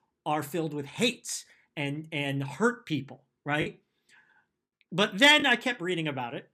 are filled with hate and and hurt people, right? But then I kept reading about it.